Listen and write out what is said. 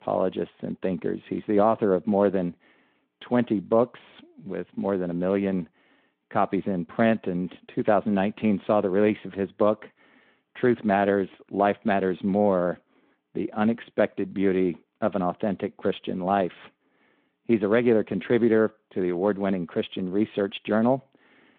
and thinkers he's the author of more than 20 books with more than a million copies in print and 2019 saw the release of his book Truth Matters, Life Matters More: The Unexpected Beauty of an Authentic Christian Life. He's a regular contributor to the award-winning Christian Research Journal